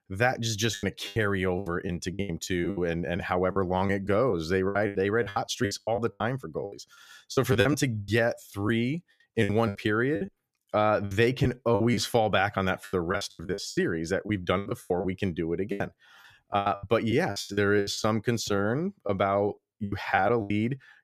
that is just going to carry over into game two and and however long it goes they ride they ride hot streaks all the time for goalies so for them to get three in one period uh, they can always fall back on that for the rest of this series that we've done it before we can do it again uh, but yes there is some concern about you had a lead